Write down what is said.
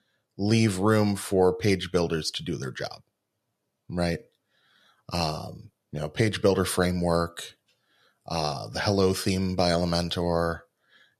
leave room for page builders to do their job, right? Um. You know, page builder framework, uh, the hello theme by Elementor, you